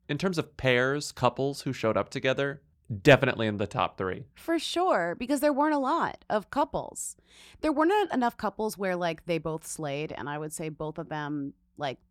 in terms of pairs couples who showed up together definitely in the top three for sure because there weren't a lot of couples there weren't enough couples where like they both slayed and i would say both of them like